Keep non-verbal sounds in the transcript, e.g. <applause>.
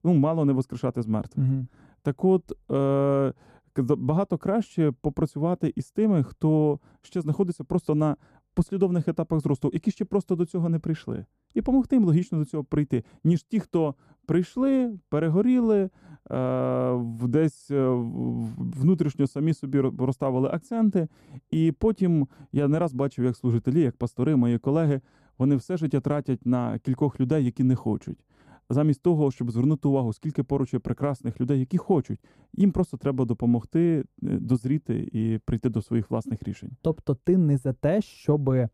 ну мало не воскрешати змертю. <реш> так, от, е, багато краще попрацювати із тими, хто ще знаходиться просто на послідовних етапах зросту, які ще просто до цього не прийшли. І допомогти їм логічно до цього прийти, ніж ті, хто прийшли, перегоріли, десь внутрішньо самі собі розставили акценти. І потім я не раз бачив, як служителі, як пастори, мої колеги, вони все життя тратять на кількох людей, які не хочуть. Замість того, щоб звернути увагу, скільки поруч є прекрасних людей, які хочуть, їм просто треба допомогти, дозріти і прийти до своїх власних рішень. Тобто ти не за те,